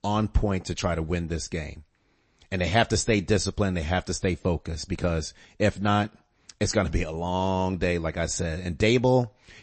on point to try to win this game and they have to stay disciplined they have to stay focused because if not it's going to be a long day like i said and dable